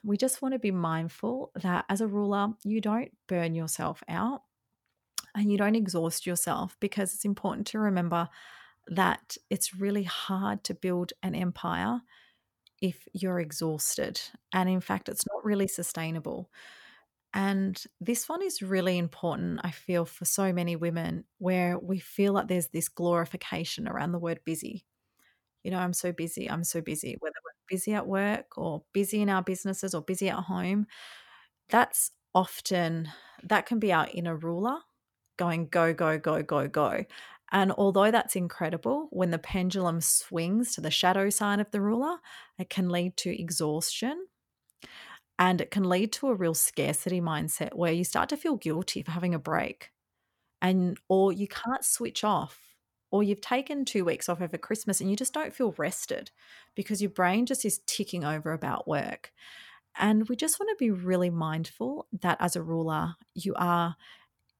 We just want to be mindful that as a ruler, you don't burn yourself out and you don't exhaust yourself because it's important to remember that it's really hard to build an empire if you're exhausted and in fact it's not really sustainable and this one is really important i feel for so many women where we feel like there's this glorification around the word busy you know i'm so busy i'm so busy whether we're busy at work or busy in our businesses or busy at home that's often that can be our inner ruler Going go go go go go, and although that's incredible, when the pendulum swings to the shadow side of the ruler, it can lead to exhaustion, and it can lead to a real scarcity mindset where you start to feel guilty for having a break, and or you can't switch off, or you've taken two weeks off over Christmas and you just don't feel rested because your brain just is ticking over about work, and we just want to be really mindful that as a ruler you are.